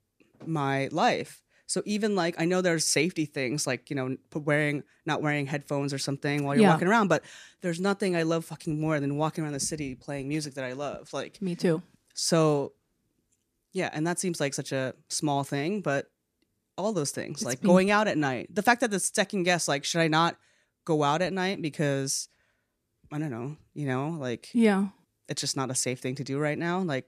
my life. So even like I know there's safety things like you know wearing not wearing headphones or something while you're walking around, but there's nothing I love fucking more than walking around the city playing music that I love. Like me too. So yeah, and that seems like such a small thing, but. All those things, it's like beef. going out at night, the fact that the second guess like should I not go out at night because I don't know, you know, like yeah, it's just not a safe thing to do right now,